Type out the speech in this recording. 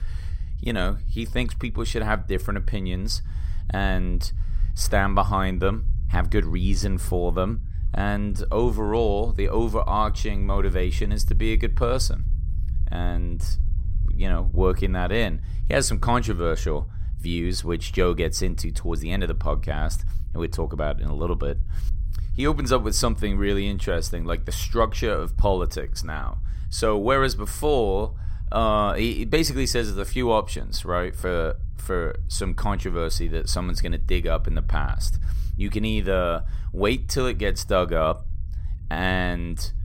you know, he thinks people should have different opinions and stand behind them, have good reason for them. And overall, the overarching motivation is to be a good person and, you know, working that in. He has some controversial views which joe gets into towards the end of the podcast and we we'll talk about in a little bit he opens up with something really interesting like the structure of politics now so whereas before uh he basically says there's a few options right for for some controversy that someone's going to dig up in the past you can either wait till it gets dug up and